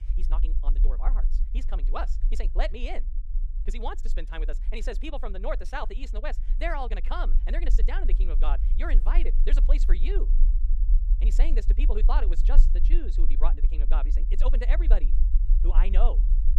he's knocking on the door of our hearts. He's coming to us. He's saying, Let me in because he wants to spend time with us. And he says, People from the north, the south, the east, and the west, they're all going to come and they're going to sit down in the kingdom of God. You're invited, there's a place for you and he's saying this to people who thought it was just the jews who would be brought into the kingdom of god but he's saying it's open to everybody who i know